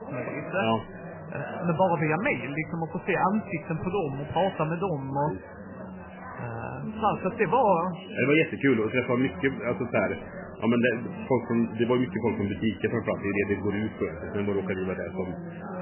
med, Brisse. Ja. Men bara via mejl liksom att få se ansikten på dem och prata med dem Precis. och... Så, så att det var... Det var jättekul att träffa mycket, alltså så här, Ja men det, folk från, det var mycket folk från butiker framförallt, det är ju det det går ut på egentligen. Sen råkade vi vara där som,